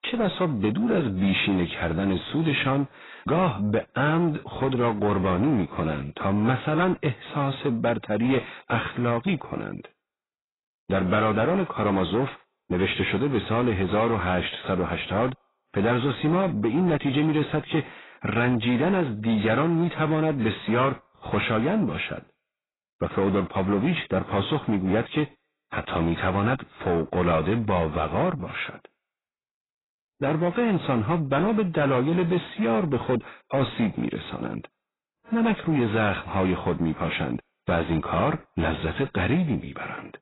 چه بسا به از بیشینه کردن سودشان گاه به عمد خود را قربانی می کنند تا مثلا احساس برتری اخلاقی کنند. در برادران کارامازوف نوشته شده به سال 1880 پدرزوسیما به این نتیجه می رسد که رنجیدن از دیگران می تواند بسیار خوشایند باشد و فئودور پاولویچ در پاسخ می گوید که حتی می تواند فوقلاده با وقار باشد. در واقع انسان ها به دلایل بسیار به خود آسیب می رسانند. نمک روی زخم های خود می پاشند و از این کار لذت غریبی می برند.